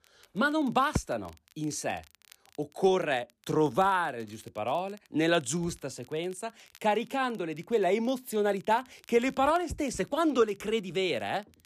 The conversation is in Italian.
Ma non bastano in sé. Occorre trovare le giuste parole, nella giusta sequenza, caricandole di quella emozionalità che le parole stesse, quando le credi vere, eh,